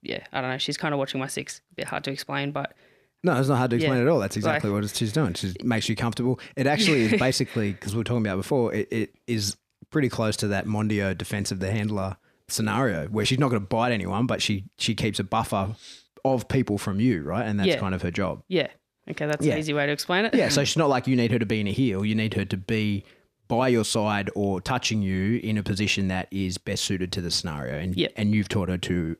yeah, I don't know. She's kind of watching my six. A Bit hard to explain, but no, it's not hard to explain yeah. at all. That's exactly like, what she's doing. She makes you comfortable. It actually is basically because we were talking about before. It, it is pretty close to that Mondio defense of the handler scenario where she's not going to bite anyone, but she she keeps a buffer of people from you, right? And that's yeah. kind of her job. Yeah. Okay, that's yeah. an easy way to explain it. Yeah, so it's not like you need her to be in a heel; you need her to be by your side or touching you in a position that is best suited to the scenario. And yep. and you've taught her to,